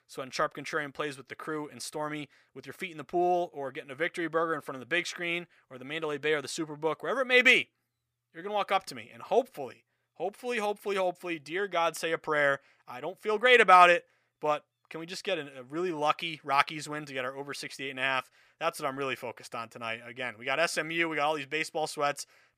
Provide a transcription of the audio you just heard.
so when sharp contrarian plays with the crew and stormy with your feet in the pool or getting a victory burger in front of the big screen or the mandalay bay or the superbook wherever it may be you're going to walk up to me and hopefully hopefully hopefully hopefully dear god say a prayer i don't feel great about it but can we just get a, a really lucky rockies win to get our over 68 and a half that's what I'm really focused on tonight. Again, we got SMU, we got all these baseball sweats,